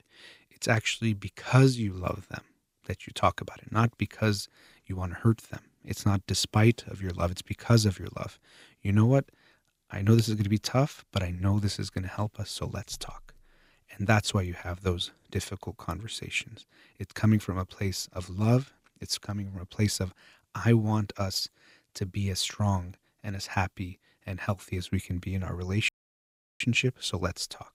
It's actually because you love them that you talk about it, not because you want to hurt them. It's not despite of your love, it's because of your love. You know what? I know this is going to be tough, but I know this is going to help us, so let's talk. And that's why you have those difficult conversations. It's coming from a place of love. It's coming from a place of, I want us to be as strong and as happy and healthy as we can be in our relationship. So let's